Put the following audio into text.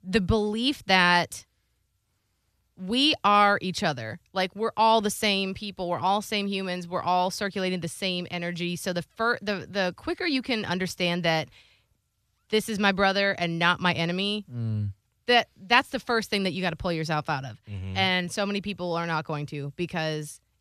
the belief that we are each other like we're all the same people we're all same humans we're all circulating the same energy so the fir- the the quicker you can understand that this is my brother and not my enemy mm. that that's the first thing that you got to pull yourself out of mm-hmm. and so many people are not going to because